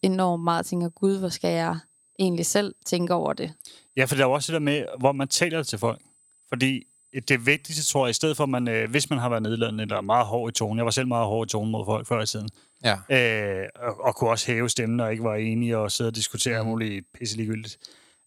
enormt meget, og gud, hvor skal jeg egentlig selv tænke over det? Ja, for der er jo også det der med, hvor man taler til folk. Fordi det vigtigste, tror jeg, at i stedet for, at man hvis man har været nedladende eller meget hård i tone, jeg var selv meget hård i tone mod folk før i tiden, Ja. Øh, og, og, kunne også hæve stemmen, og ikke var enige og sidde og diskutere mulig mm. muligt pisse øh,